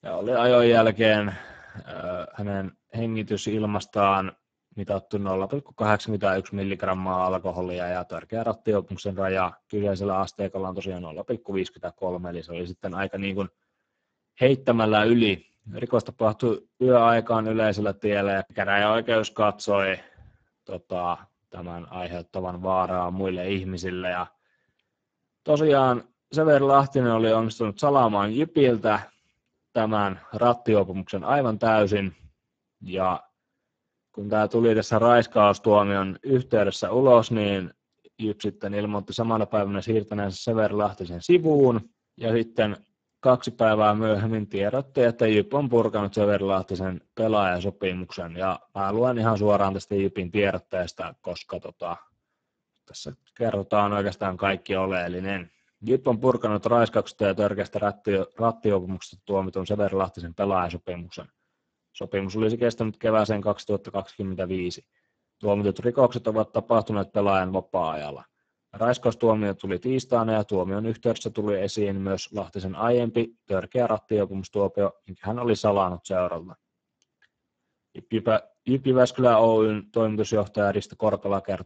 ja oli ajoin jälkeen hänen hengitysilmastaan Mitattu 0,81 milligrammaa alkoholia ja tärkeä rattiopumuksen raja kyseisellä asteikolla on tosiaan 0,53 eli se oli sitten aika niin kuin heittämällä yli. Rikos tapahtui yöaikaan yleisellä tiellä ja käräjäoikeus katsoi tota, tämän aiheuttavan vaaraa muille ihmisille ja tosiaan Sever Lahtinen oli onnistunut salaamaan jypiltä tämän rattiopumuksen aivan täysin ja kun tämä tuli tässä raiskaustuomion yhteydessä ulos, niin Jyp sitten ilmoitti samana päivänä siirtäneensä severlahtisen sivuun. Ja sitten kaksi päivää myöhemmin tiedotti, että Jyp on purkanut severlahtisen pelaajasopimuksen. Ja mä luen ihan suoraan tästä Jypin tiedotteesta, koska tota, tässä kerrotaan oikeastaan kaikki oleellinen. Jyp on purkanut raiskauksesta ja törkästä rattiopimuksesta tuomitun Severilahtisen pelaajasopimuksen. Sopimus olisi kestänyt kevääseen 2025. Tuomitut rikokset ovat tapahtuneet pelaajan vapaa-ajalla. Raiskaustuomio tuli tiistaina ja tuomion yhteydessä tuli esiin myös Lahtisen aiempi törkeä rattijoukumustuopio, minkä hän oli salannut seuralta. Jyppi Jypjy Oyn toimitusjohtaja Risto Korpela